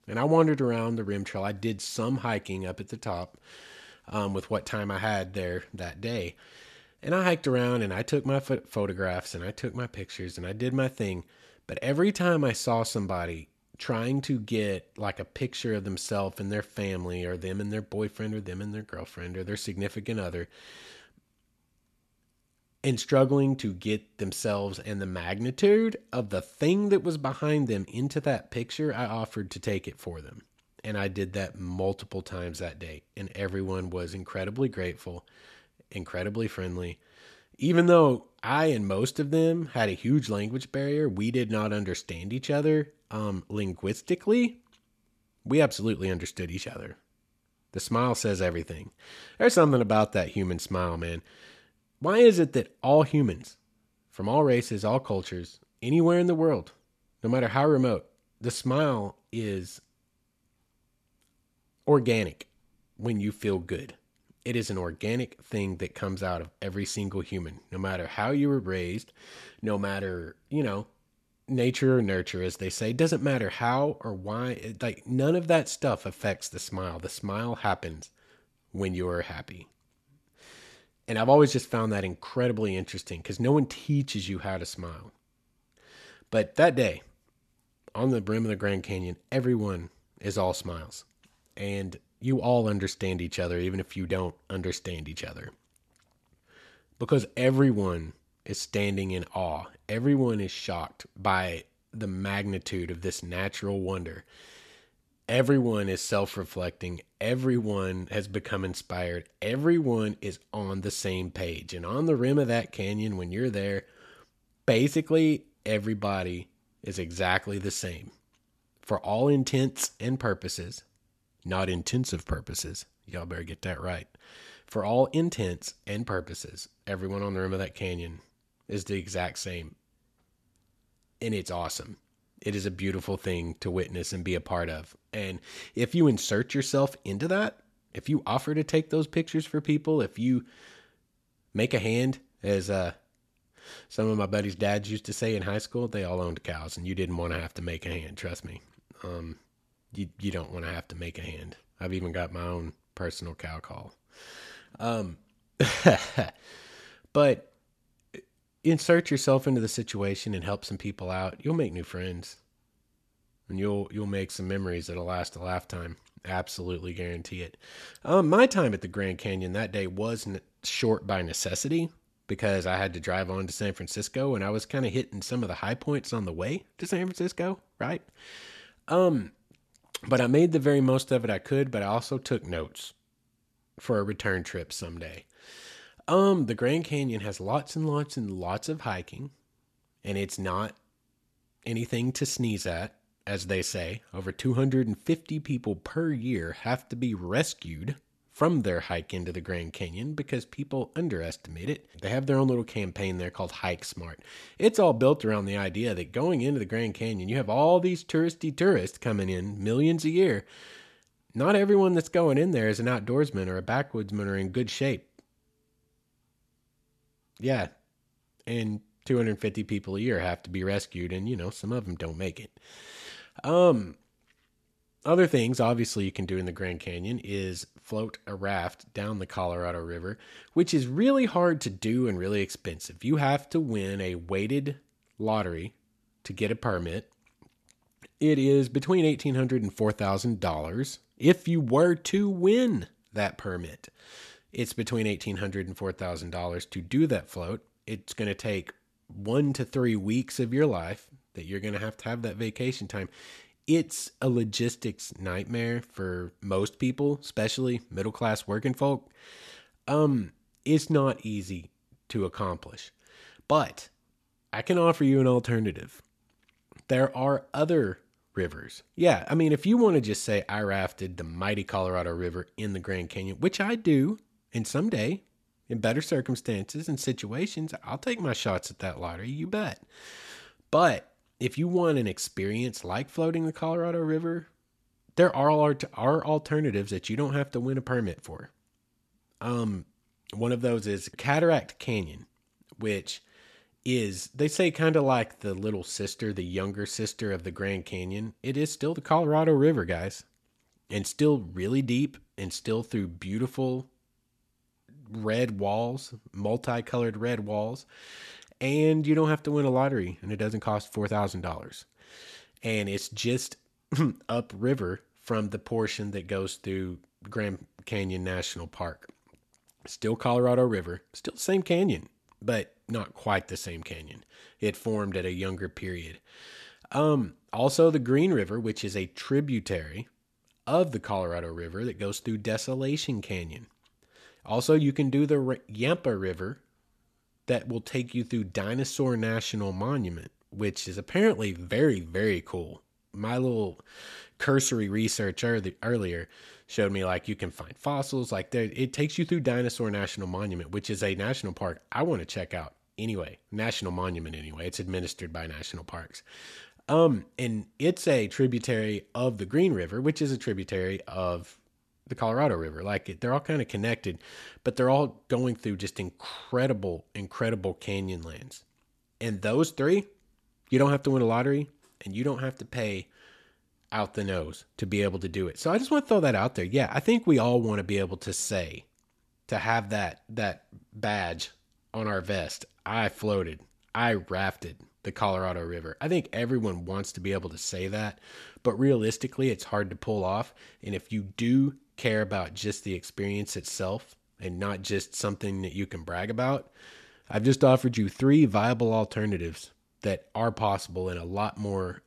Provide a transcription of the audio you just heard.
and I wandered around the rim trail. I did some hiking up at the top, um, with what time I had there that day. And I hiked around, and I took my photographs, and I took my pictures, and I did my thing. But every time I saw somebody trying to get like a picture of themselves and their family or them and their boyfriend or them and their girlfriend or their significant other and struggling to get themselves and the magnitude of the thing that was behind them into that picture i offered to take it for them and i did that multiple times that day and everyone was incredibly grateful incredibly friendly. Even though I and most of them had a huge language barrier, we did not understand each other um, linguistically. We absolutely understood each other. The smile says everything. There's something about that human smile, man. Why is it that all humans from all races, all cultures, anywhere in the world, no matter how remote, the smile is organic when you feel good? It is an organic thing that comes out of every single human, no matter how you were raised, no matter, you know, nature or nurture, as they say, it doesn't matter how or why, like, none of that stuff affects the smile. The smile happens when you are happy. And I've always just found that incredibly interesting because no one teaches you how to smile. But that day on the brim of the Grand Canyon, everyone is all smiles. And you all understand each other, even if you don't understand each other. Because everyone is standing in awe. Everyone is shocked by the magnitude of this natural wonder. Everyone is self reflecting. Everyone has become inspired. Everyone is on the same page. And on the rim of that canyon, when you're there, basically everybody is exactly the same. For all intents and purposes, not intensive purposes. Y'all better get that right. For all intents and purposes, everyone on the rim of that canyon is the exact same. And it's awesome. It is a beautiful thing to witness and be a part of. And if you insert yourself into that, if you offer to take those pictures for people, if you make a hand, as uh some of my buddies' dads used to say in high school, they all owned cows and you didn't want to have to make a hand, trust me. Um you, you don't want to have to make a hand. I've even got my own personal cow call. Um, but insert yourself into the situation and help some people out. You'll make new friends, and you'll you'll make some memories that'll last a lifetime. Absolutely guarantee it. Um, my time at the Grand Canyon that day wasn't ne- short by necessity because I had to drive on to San Francisco, and I was kind of hitting some of the high points on the way to San Francisco, right? Um. But I made the very most of it I could, but I also took notes for a return trip someday. Um, the Grand Canyon has lots and lots and lots of hiking, and it's not anything to sneeze at, as they say. Over 250 people per year have to be rescued. From their hike into the Grand Canyon because people underestimate it. They have their own little campaign there called Hike Smart. It's all built around the idea that going into the Grand Canyon, you have all these touristy tourists coming in millions a year. Not everyone that's going in there is an outdoorsman or a backwoodsman or in good shape. Yeah. And 250 people a year have to be rescued, and you know, some of them don't make it. Um, other things, obviously, you can do in the Grand Canyon is float a raft down the Colorado River, which is really hard to do and really expensive. You have to win a weighted lottery to get a permit. It is between $1,800 and $4,000 if you were to win that permit. It's between $1,800 and $4,000 to do that float. It's going to take one to three weeks of your life that you're going to have to have that vacation time. It's a logistics nightmare for most people, especially middle class working folk. Um, it's not easy to accomplish. But I can offer you an alternative. There are other rivers. Yeah, I mean, if you want to just say I rafted the mighty Colorado River in the Grand Canyon, which I do, and someday, in better circumstances and situations, I'll take my shots at that lottery, you bet. But if you want an experience like floating the Colorado River, there are alternatives that you don't have to win a permit for. Um, one of those is Cataract Canyon, which is they say kind of like the little sister, the younger sister of the Grand Canyon. It is still the Colorado River, guys. And still really deep, and still through beautiful red walls, multicolored red walls. And you don't have to win a lottery, and it doesn't cost $4,000. And it's just upriver from the portion that goes through Grand Canyon National Park. Still Colorado River, still the same canyon, but not quite the same canyon. It formed at a younger period. Um, also, the Green River, which is a tributary of the Colorado River that goes through Desolation Canyon. Also, you can do the R- Yampa River. That will take you through Dinosaur National Monument, which is apparently very, very cool. My little cursory researcher earlier showed me like you can find fossils, like it takes you through Dinosaur National Monument, which is a national park. I want to check out anyway. National Monument anyway. It's administered by National Parks, um, and it's a tributary of the Green River, which is a tributary of. The Colorado River. Like it, they're all kind of connected, but they're all going through just incredible, incredible canyon lands. And those three, you don't have to win a lottery, and you don't have to pay out the nose to be able to do it. So I just want to throw that out there. Yeah, I think we all want to be able to say, to have that that badge on our vest, I floated, I rafted the Colorado River. I think everyone wants to be able to say that, but realistically, it's hard to pull off. And if you do care about just the experience itself and not just something that you can brag about. I've just offered you three viable alternatives that are possible and a lot more